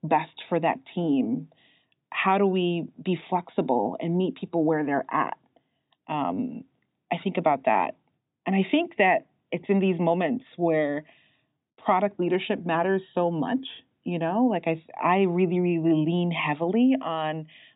best for that team. How do we be flexible and meet people where they're at? Um, I think about that. And I think that it's in these moments where Product leadership matters so much, you know. Like I, I really, really lean heavily on